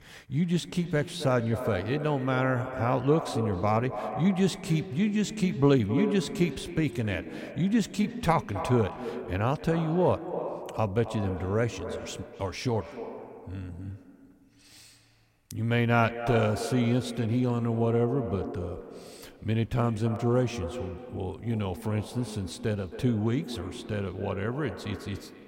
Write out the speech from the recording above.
You just keep exercising your faith. It don't matter how it looks in your body. You just keep, you just keep believing. You just keep speaking at, it. you just keep talking to it. And I'll tell you what, I'll bet you them directions are, are shorter. Mm hmm you may not uh, see instant healing or whatever but uh, many times in durations will, will you know for instance instead of 2 weeks or instead of whatever it's, it's it's